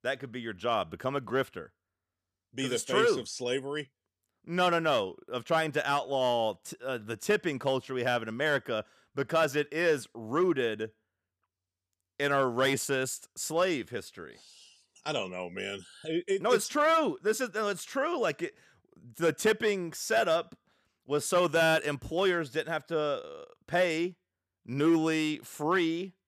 that could be your job become a grifter be the face true. of slavery no, no, no! Of trying to outlaw t- uh, the tipping culture we have in America because it is rooted in our racist slave history. I don't know, man. It, no, it's, it's true. This is no, it's true. Like it, the tipping setup was so that employers didn't have to pay newly free